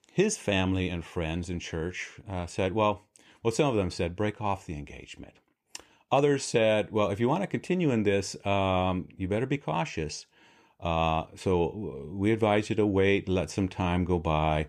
his family and friends in church uh, said well well." some of them said break off the engagement others said well if you want to continue in this um, you better be cautious uh, so w- we advise you to wait let some time go by